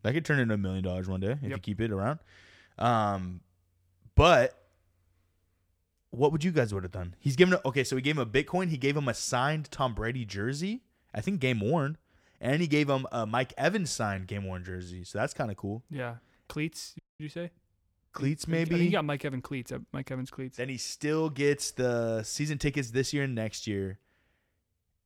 that could turn into a million dollars one day if you keep it around. Um, But what would you guys would have done? He's given okay, so he gave him a Bitcoin. He gave him a signed Tom Brady jersey. I think game worn and he gave him a Mike Evans signed game worn Jersey. So that's kind of cool. Yeah. Cleats. Did you say cleats? Maybe I mean, he got Mike Evans cleats, Mike Evans cleats. And he still gets the season tickets this year and next year